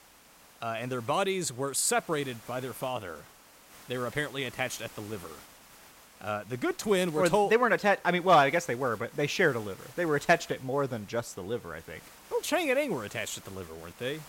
uh, and their bodies were separated by their father. They were apparently attached at the liver. Uh, the good twin were told- They weren't attached- I mean, well, I guess they were, but they shared a liver. They were attached at more than just the liver, I think. Well, Chang and Eng were attached at the liver, weren't they?